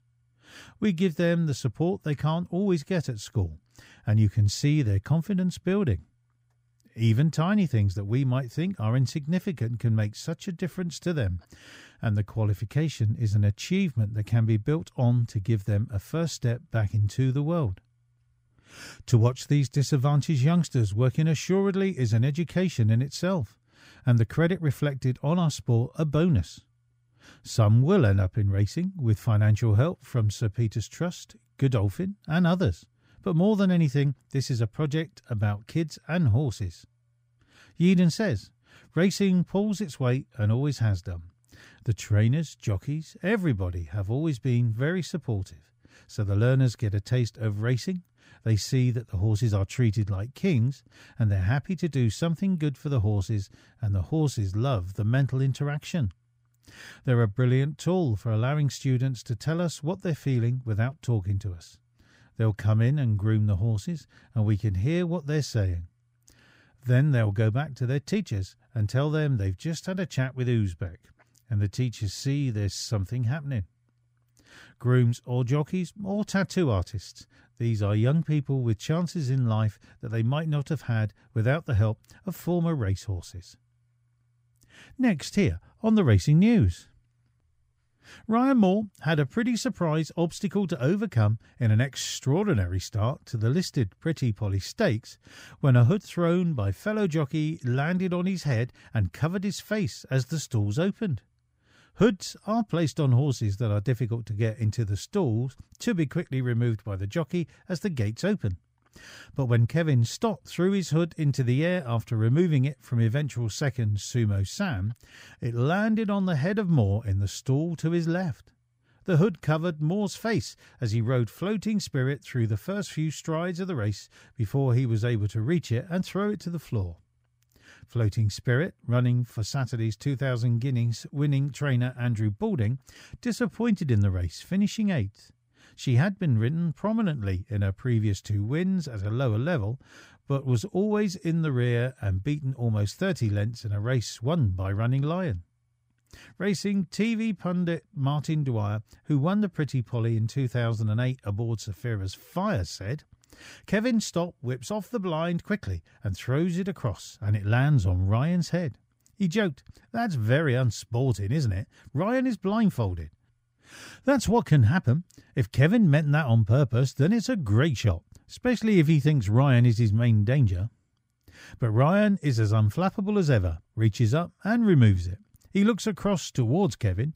We give them the support they can't always get at school, and you can see their confidence building. Even tiny things that we might think are insignificant can make such a difference to them, and the qualification is an achievement that can be built on to give them a first step back into the world. To watch these disadvantaged youngsters working assuredly is an education in itself, and the credit reflected on our sport a bonus. Some will end up in racing with financial help from Sir Peter's Trust, Godolphin, and others. But more than anything, this is a project about kids and horses. Yeadon says racing pulls its weight and always has done. The trainers, jockeys, everybody have always been very supportive. So the learners get a taste of racing, they see that the horses are treated like kings, and they're happy to do something good for the horses, and the horses love the mental interaction. They're a brilliant tool for allowing students to tell us what they're feeling without talking to us. They'll come in and groom the horses, and we can hear what they're saying. Then they'll go back to their teachers and tell them they've just had a chat with Uzbek, and the teachers see there's something happening. Grooms or jockeys or tattoo artists, these are young people with chances in life that they might not have had without the help of former racehorses. Next here on the racing news. Ryan Moore had a pretty surprise obstacle to overcome in an extraordinary start to the listed pretty polly stakes when a hood thrown by fellow jockey landed on his head and covered his face as the stalls opened. Hoods are placed on horses that are difficult to get into the stalls to be quickly removed by the jockey as the gates open. But when Kevin Stott threw his hood into the air after removing it from eventual second Sumo Sam, it landed on the head of Moore in the stall to his left. The hood covered Moore's face as he rode Floating Spirit through the first few strides of the race before he was able to reach it and throw it to the floor. Floating Spirit, running for Saturday's 2,000 guineas winning trainer Andrew Balding, disappointed in the race, finishing eighth. She had been ridden prominently in her previous two wins at a lower level, but was always in the rear and beaten almost 30 lengths in a race won by Running Lion. Racing TV pundit Martin Dwyer, who won the Pretty Polly in 2008 aboard Saphira's Fire, said Kevin Stop whips off the blind quickly and throws it across, and it lands on Ryan's head. He joked, That's very unsporting, isn't it? Ryan is blindfolded that's what can happen if kevin meant that on purpose then it's a great shot especially if he thinks ryan is his main danger but ryan is as unflappable as ever reaches up and removes it he looks across towards kevin